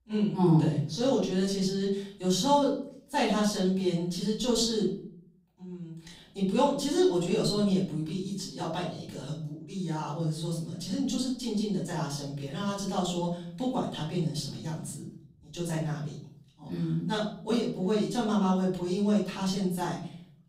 ，对，所以我觉得其实有时候在他身边，其实就是。嗯，你不用。其实我觉得有时候你也不必一直要扮演一个很鼓励呀、啊，或者是说什么。其实你就是静静的在他身边，让他知道说，不管他变成什么样子，你就在那里。哦，嗯、那我也不会，像妈妈，我也不会因为他现在